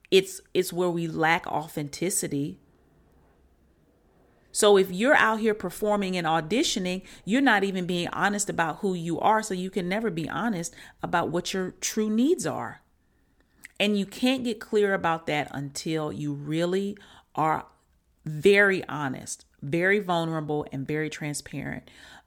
it's it's where we lack authenticity so if you're out here performing and auditioning you're not even being honest about who you are so you can never be honest about what your true needs are and you can't get clear about that until you really are very honest very vulnerable and very transparent